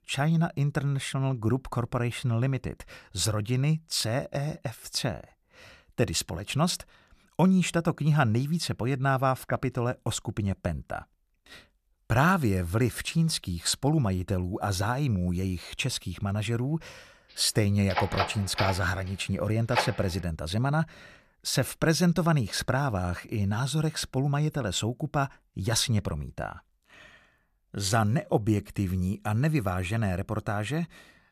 China International Group Corporation Limited z rodiny CEFC. Tedy společnost, o níž tato kniha nejvíce pojednává v kapitole o skupině Penta. Právě vliv čínských spolumajitelů a zájmů jejich českých manažerů, stejně jako pro čínská zahraniční orientace prezidenta Zemana, se v prezentovaných zprávách i názorech spolumajitele Soukupa jasně promítá. Za neobjektivní a nevyvážené reportáže